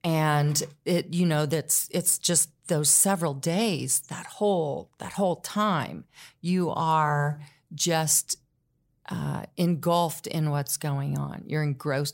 and it you know that's it's just those several days that whole that whole time you are just uh, engulfed in what's going on, you're